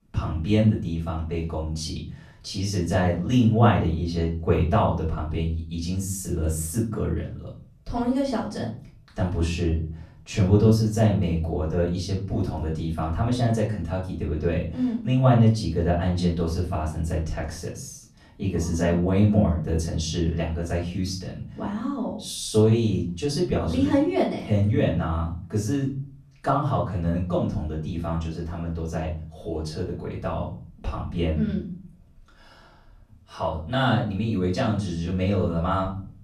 旁边的地方被攻击，其实，在另外的一些轨道的旁边已已经死了四个人了。同一个小镇？但不是，全部都是在美国的一些不同的地方。他们现在在 Kentucky，对不对？嗯。另外那几个的案件都是发生在 Texas，一个是在 Waymore 的城市，两、哦、个在 Houston。哇哦！所以就是表示离很远呢、啊，很远啊、欸。可是。刚好可能共同的地方就是他们都在火车的轨道旁边。嗯，好，那你们以为这样子就没有了吗